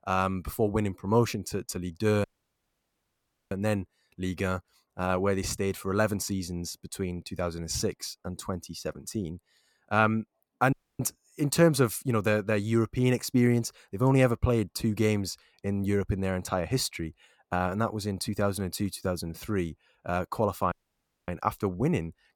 um, before winning promotion to, to Ligue 2 and then Ligue 1. Uh, where they stayed for eleven seasons between 2006 and 2017, um, and in terms of you know their the European experience, they've only ever played two games in Europe in their entire history, uh, and that was in 2002, 2003 uh, qualifying after winning